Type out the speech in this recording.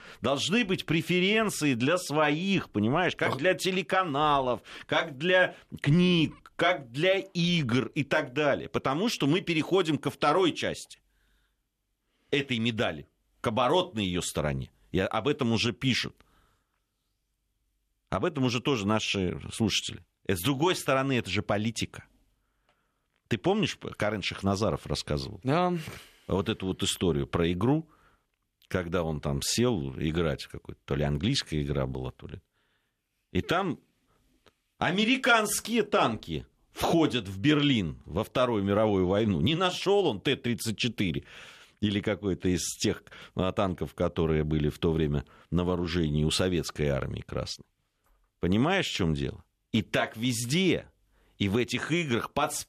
Должны быть преференции для своих, понимаешь, как для телеканалов, как для книг, как для игр и так далее. Потому что мы переходим ко второй части этой медали, к оборотной ее стороне. И об этом уже пишут. Об этом уже тоже наши слушатели. И с другой стороны, это же политика. Ты помнишь, Карен Шахназаров рассказывал? Yeah. Вот эту вот историю про игру когда он там сел играть какой-то, то ли английская игра была, то ли. И там американские танки входят в Берлин во Вторую мировую войну. Не нашел он Т-34 или какой-то из тех танков, которые были в то время на вооружении у советской армии красной. Понимаешь, в чем дело? И так везде. И в этих играх